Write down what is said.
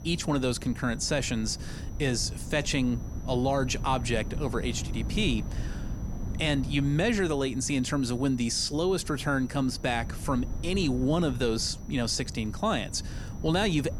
each one of those concurrent sessions is fetching a large object over HTTP, and you measure the latency in terms of when the slowest return comes back from any one of those, you know, 16 clients. Well, now you've